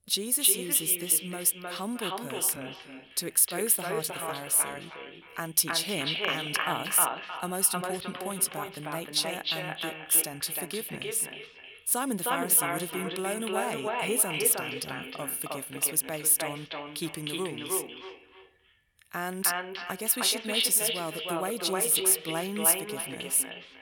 Jesus uses this most humble person to expose the heart of the Pharisee and teach him and us a most important point about the nature and the extent of forgiveness. Simon the Pharisee would have been blown away. His understanding of forgiveness was based on keeping the rules. And I guess we should notice as well that the way Jesus explains forgiveness